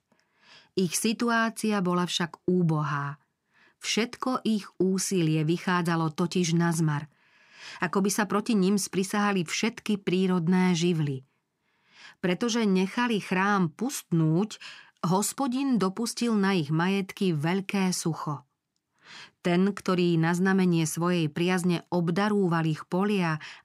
Ich situácia bola však úbohá. Všetko ich úsilie vychádzalo totiž na zmar. Ako by sa proti ním sprisahali všetky prírodné živly. Pretože nechali chrám pustnúť, hospodin dopustil na ich majetky veľké sucho. Ten, ktorý na znamenie svojej priazne obdarúval ich polia